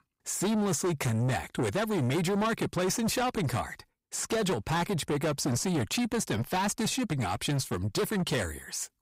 seamlessly connect with every major marketplace and shopping cart. Schedule package pickups and see your cheapest and fastest shipping options from different carriers.